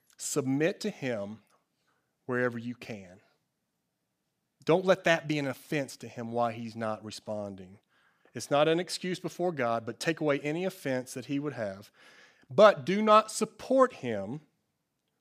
submit to him wherever you can. Don't let that be an offense to him why he's not responding. It's not an excuse before God, but take away any offense that he would have. But do not support him